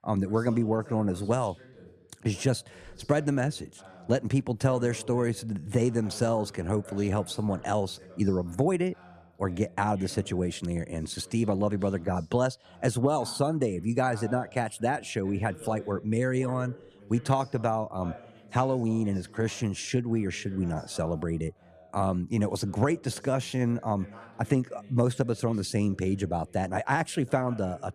um, that we're going to be working on as well is just spread the message, letting people tell their stories so that they themselves can hopefully help someone else either avoid it or get out of the situation they're in. So Steve, I love you, brother. God bless as well. Sunday, if you guys did not catch that show, we had flight work Mary on. We talked about um, Halloween and as Christians, should we, or should we not celebrate it? Um, you know, it was a great discussion. Um, I think most of us are on the same page about that. And I actually found a, a